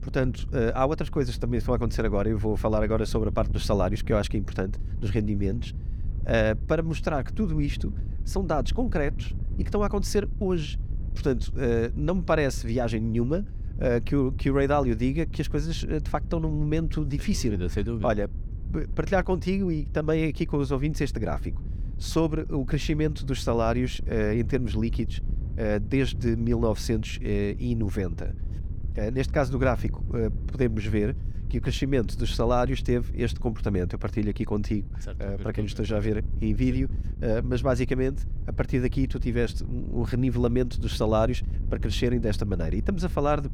Portanto uh, há outras coisas que também que estão a acontecer agora. Eu vou falar agora sobre a parte dos salários que eu acho que é importante dos rendimentos uh, para mostrar que tudo isto são dados concretos e que estão a acontecer hoje. Portanto uh, não me parece viagem nenhuma. Uh, que, o, que o Ray Dalio diga que as coisas de facto estão num momento difícil sei dúvida, sei dúvida. Olha, partilhar contigo e também aqui com os ouvintes este gráfico sobre o crescimento dos salários uh, em termos líquidos uh, desde 1990 uh, Neste caso do gráfico uh, podemos ver que o crescimento dos salários teve este comportamento. Eu partilho aqui contigo, certo, uh, é porque... para quem nos esteja a ver em vídeo, uh, mas basicamente a partir daqui tu tiveste um, um renivelamento dos salários para crescerem desta maneira. E estamos a falar de